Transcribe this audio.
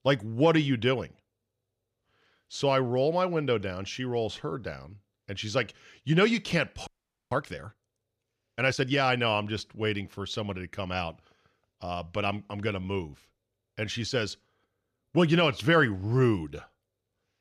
like what are you doing? So I roll my window down. She rolls her down, and she's like, you know, you can't park there. And I said, yeah, I know. I'm just waiting for someone to come out, uh, but I'm, I'm gonna move. And she says, well, you know, it's very rude.